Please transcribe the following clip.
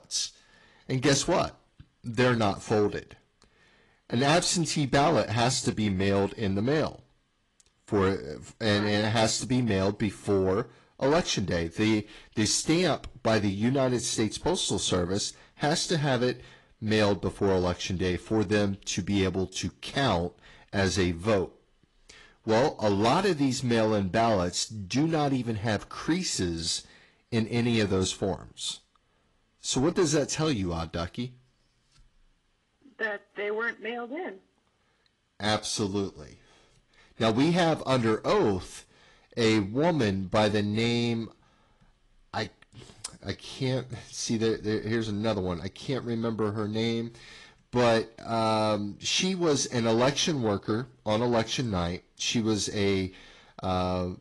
and guess what they're not folded. An absentee ballot has to be mailed in the mail for and, and it has to be mailed before. Election day. The, the stamp by the United States Postal Service has to have it mailed before Election Day for them to be able to count as a vote. Well, a lot of these mail in ballots do not even have creases in any of those forms. So, what does that tell you, odd ducky? That they weren't mailed in. Absolutely. Now, we have under oath a woman by the name I I can't see the, there there's another one I can't remember her name but um, she was an election worker on election night she was a uh,